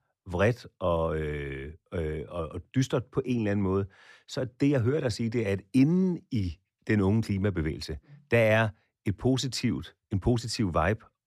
vredt og, og, og, og dystert på en eller anden måde, så er det, jeg hører dig sige, det er, at inden i den unge klimabevægelse, der er et positivt, en positiv vibe